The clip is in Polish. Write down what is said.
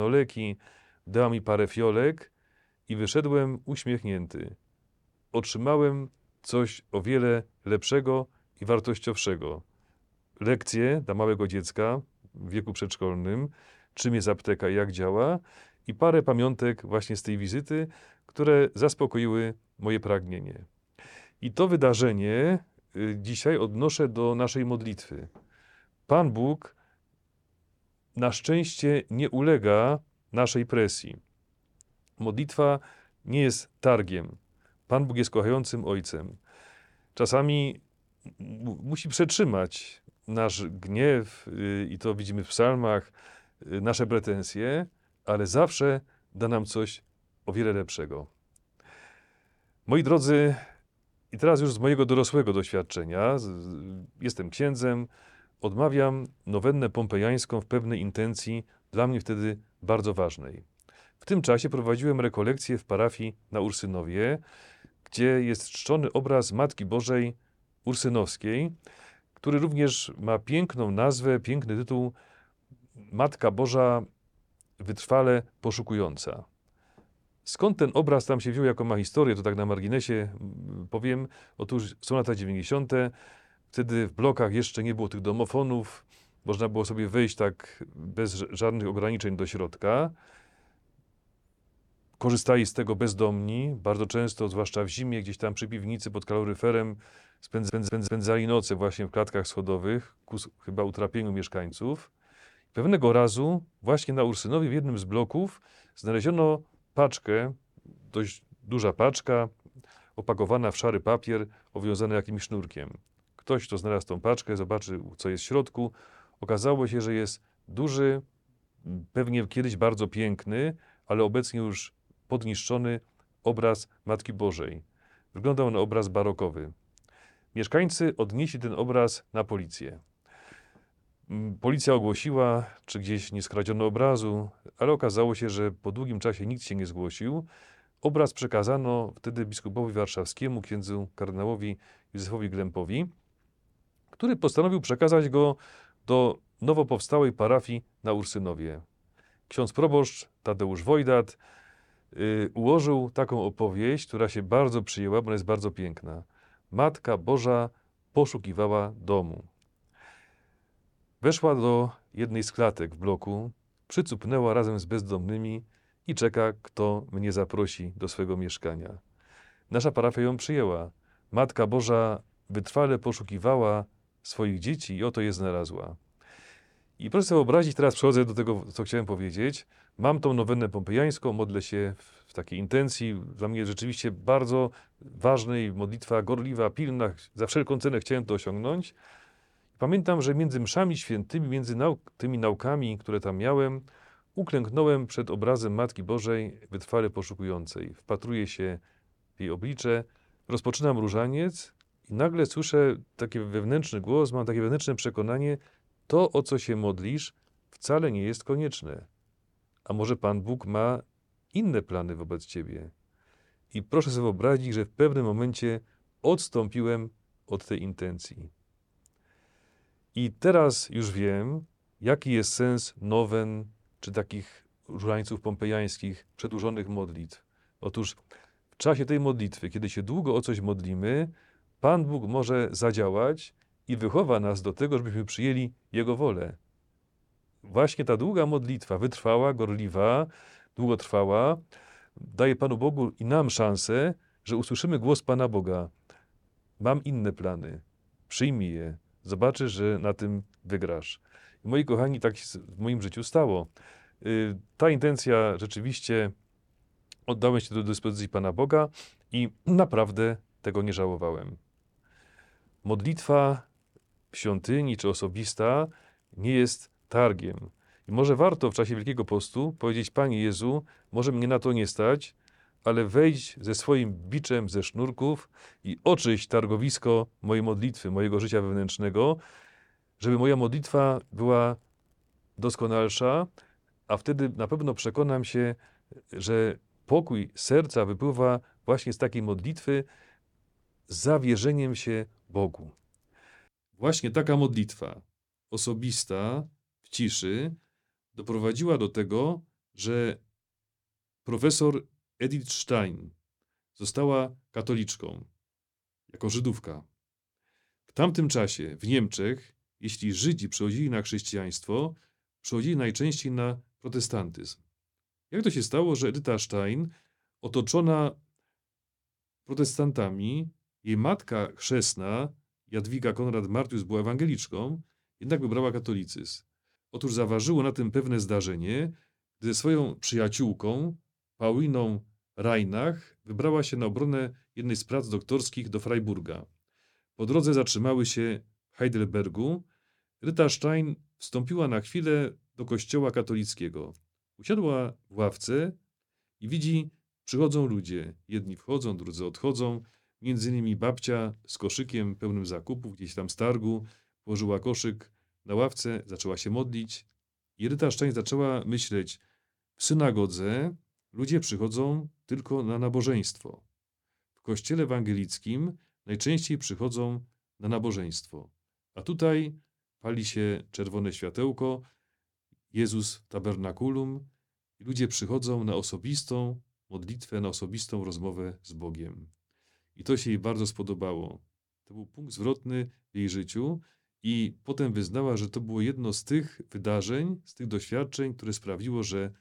leki. Dała mi parę fiolek. I wyszedłem uśmiechnięty. Otrzymałem coś o wiele lepszego i wartościowszego. Lekcje dla małego dziecka w wieku przedszkolnym, czym jest apteka, jak działa, i parę pamiątek właśnie z tej wizyty, które zaspokoiły moje pragnienie. I to wydarzenie dzisiaj odnoszę do naszej modlitwy. Pan Bóg na szczęście nie ulega naszej presji. Modlitwa nie jest targiem. Pan Bóg jest kochającym ojcem. Czasami m- musi przetrzymać nasz gniew, y- i to widzimy w psalmach, y- nasze pretensje, ale zawsze da nam coś o wiele lepszego. Moi drodzy, i teraz już z mojego dorosłego doświadczenia, z- z- jestem księdzem. Odmawiam nowennę pompejańską w pewnej intencji, dla mnie wtedy bardzo ważnej. W tym czasie prowadziłem rekolekcję w parafii na Ursynowie, gdzie jest szczony obraz Matki Bożej Ursynowskiej, który również ma piękną nazwę, piękny tytuł Matka Boża wytrwale poszukująca. Skąd ten obraz tam się wziął jako ma historię, to tak na marginesie powiem otóż są lata 90. Wtedy w blokach jeszcze nie było tych domofonów, można było sobie wejść tak bez żadnych ograniczeń do środka. Korzystali z tego bezdomni, bardzo często, zwłaszcza w zimie, gdzieś tam przy piwnicy pod kaloryferem spędzali noce właśnie w klatkach schodowych ku chyba utrapieniu mieszkańców. Pewnego razu właśnie na Ursynowie w jednym z bloków znaleziono paczkę, dość duża paczka, opakowana w szary papier, owiązana jakimś sznurkiem. Ktoś, kto znalazł tą paczkę, zobaczył, co jest w środku. Okazało się, że jest duży, pewnie kiedyś bardzo piękny, ale obecnie już Podniszczony obraz Matki Bożej. Wyglądał na obraz barokowy. Mieszkańcy odnieśli ten obraz na policję. Policja ogłosiła, czy gdzieś nie skradziono obrazu, ale okazało się, że po długim czasie nikt się nie zgłosił. Obraz przekazano wtedy biskupowi warszawskiemu, księdzu kardynałowi Józefowi Glępowi, który postanowił przekazać go do nowo powstałej parafii na Ursynowie. Ksiądz proboszcz Tadeusz Wojdat. Ułożył taką opowieść, która się bardzo przyjęła, bo ona jest bardzo piękna: Matka Boża poszukiwała domu. Weszła do jednej z klatek w bloku, przycupnęła razem z bezdomnymi i czeka, kto mnie zaprosi do swego mieszkania. Nasza parafia ją przyjęła: Matka Boża wytrwale poszukiwała swoich dzieci, i oto je znalazła. I proszę sobie wyobrazić, teraz przechodzę do tego, co chciałem powiedzieć. Mam tą nowennę pompejańską, modlę się w takiej intencji. Dla mnie rzeczywiście bardzo ważnej, modlitwa gorliwa, pilna. Za wszelką cenę chciałem to osiągnąć. Pamiętam, że między mszami świętymi, między nauk, tymi naukami, które tam miałem, uklęknąłem przed obrazem Matki Bożej, wytrwale poszukującej. Wpatruję się w jej oblicze, rozpoczynam różaniec, i nagle słyszę taki wewnętrzny głos. Mam takie wewnętrzne przekonanie. To, o co się modlisz, wcale nie jest konieczne. A może Pan Bóg ma inne plany wobec ciebie? I proszę sobie wyobrazić, że w pewnym momencie odstąpiłem od tej intencji. I teraz już wiem, jaki jest sens nowen czy takich żurańców pompejańskich, przedłużonych modlitw. Otóż w czasie tej modlitwy, kiedy się długo o coś modlimy, Pan Bóg może zadziałać, i wychowa nas do tego, żebyśmy przyjęli Jego wolę. Właśnie ta długa modlitwa, wytrwała, gorliwa, długotrwała, daje Panu Bogu i nam szansę, że usłyszymy głos Pana Boga. Mam inne plany. Przyjmij je. Zobaczy, że na tym wygrasz. I moi kochani, tak się w moim życiu stało. Yy, ta intencja rzeczywiście oddałem się do dyspozycji Pana Boga i naprawdę tego nie żałowałem. Modlitwa. W świątyni czy osobista, nie jest targiem. I może warto w czasie Wielkiego Postu powiedzieć: Panie Jezu, może mnie na to nie stać, ale wejść ze swoim biczem, ze sznurków i oczyść targowisko mojej modlitwy, mojego życia wewnętrznego, żeby moja modlitwa była doskonalsza, a wtedy na pewno przekonam się, że pokój serca wypływa właśnie z takiej modlitwy z zawierzeniem się Bogu. Właśnie taka modlitwa osobista, w ciszy, doprowadziła do tego, że profesor Edith Stein została katoliczką jako Żydówka. W tamtym czasie w Niemczech, jeśli Żydzi przechodzili na chrześcijaństwo, przechodzili najczęściej na protestantyzm. Jak to się stało, że Edith Stein, otoczona protestantami, jej matka chrzestna. Jadwiga Konrad Martius była ewangeliczką, jednak wybrała katolicyzm. Otóż zaważyło na tym pewne zdarzenie, gdy ze swoją przyjaciółką, Pauliną Reinach, wybrała się na obronę jednej z prac doktorskich do Freiburga. Po drodze zatrzymały się w Heidelbergu. Rita Stein wstąpiła na chwilę do kościoła katolickiego. Usiadła w ławce i widzi, przychodzą ludzie jedni wchodzą, drudzy odchodzą. Między innymi babcia z koszykiem pełnym zakupów gdzieś tam z targu położyła koszyk na ławce, zaczęła się modlić. Ryta Szczęść zaczęła myśleć, w synagodze ludzie przychodzą tylko na nabożeństwo. W kościele ewangelickim najczęściej przychodzą na nabożeństwo. A tutaj pali się czerwone światełko, Jezus tabernakulum. i Ludzie przychodzą na osobistą modlitwę, na osobistą rozmowę z Bogiem. I to się jej bardzo spodobało. To był punkt zwrotny w jej życiu i potem wyznała, że to było jedno z tych wydarzeń, z tych doświadczeń, które sprawiło, że